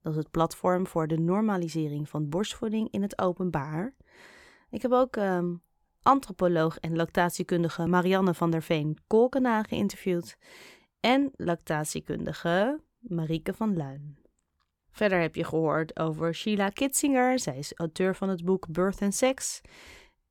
Dat is het platform voor de normalisering van borstvoeding in het openbaar. Ik heb ook um, antropoloog en lactatiekundige Marianne van der Veen-Kolkena geïnterviewd. En lactatiekundige Marieke van Luyn. Verder heb je gehoord over Sheila Kitsinger, Zij is auteur van het boek Birth and Sex.